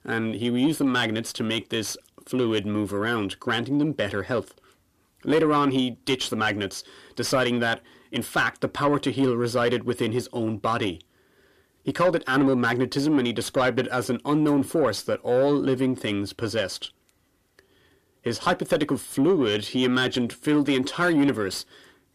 and he would use the magnets to make this fluid move around, granting them better health. Later on, he ditched the magnets, deciding that, in fact, the power to heal resided within his own body. He called it animal magnetism and he described it as an unknown force that all living things possessed. His hypothetical fluid, he imagined, filled the entire universe,